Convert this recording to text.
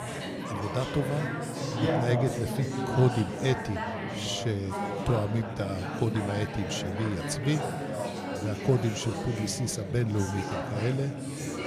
עבודה טובה, היא מתנהגת לפי קודים אתיים, שתואמים את הקודים האתיים שלי עצמי. והקודים של פובליסיס הבינלאומית הם כאלה,